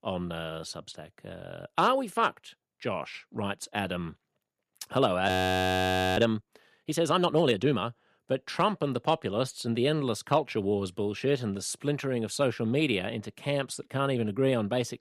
on uh, Substack. Uh, Are we fucked? Josh writes Adam. Hello, Adam. He says I'm not normally a doomer. But Trump and the populists and the endless culture wars bullshit and the splintering of social media into camps that can't even agree on